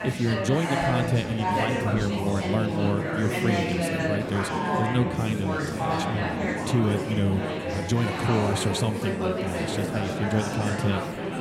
if you're enjoying the content and you'd like to hear more and learn more, you're free to do so, right? There's there's no kind of attachment to it, you know, a join a course or something like that. It's just, hey, if you enjoy the content.